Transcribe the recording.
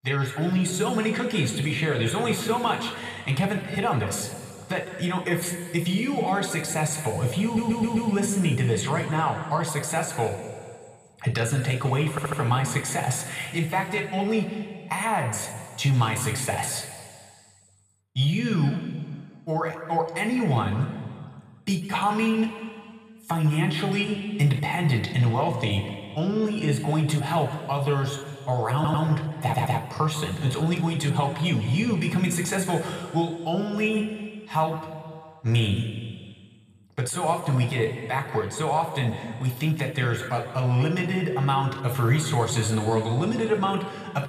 there's only so many cookies to be shared. There's only so much. And Kevin hit on this that you know, if if you are successful, if you listening to this right now are successful, it doesn't take away from my success. In fact, it only adds to my success. You or, or anyone becoming financially independent and wealthy only is going to help others around that person. It's only going to help you. You becoming successful will only help me. But so often we get it backwards. So often we think that there's a limited amount of resources in the world, a limited amount of